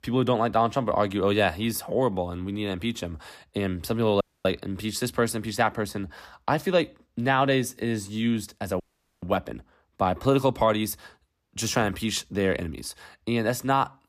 people who don't like donald trump argue oh yeah he's horrible and we need to impeach him and some people like impeach this person impeach that person i feel like nowadays it is used as a weapon by political parties just trying to impeach their enemies and that's not